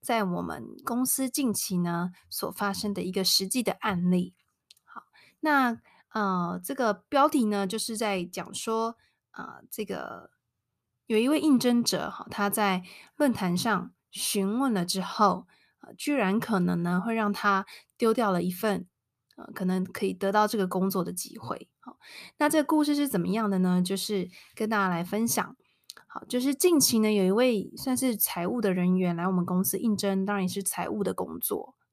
在我们公司近期呢所发生的一个实际的案例。好，那呃，这个标题呢就是在讲说，呃，这个有一位应征者哈、哦，他在论坛上询问了之后，呃、居然可能呢会让他丢掉了一份。可能可以得到这个工作的机会。好，那这个故事是怎么样的呢？就是跟大家来分享。好，就是近期呢，有一位算是财务的人员来我们公司应征，当然也是财务的工作